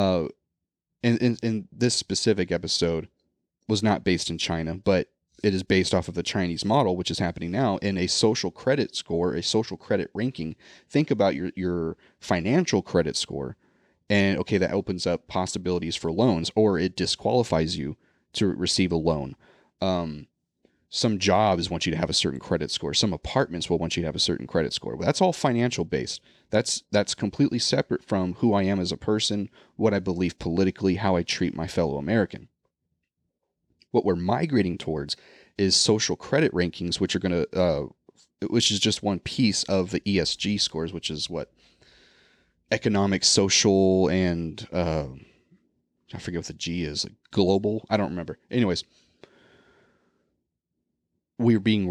in in this specific episode was not based in china but it is based off of the chinese model which is happening now in a social credit score a social credit ranking think about your your financial credit score and okay that opens up possibilities for loans or it disqualifies you to receive a loan um some jobs want you to have a certain credit score. Some apartments will want you to have a certain credit score. Well, that's all financial based. That's that's completely separate from who I am as a person, what I believe politically, how I treat my fellow American. What we're migrating towards is social credit rankings, which are going to, uh, which is just one piece of the ESG scores, which is what economic, social, and uh, I forget what the G is like global. I don't remember. Anyways we're being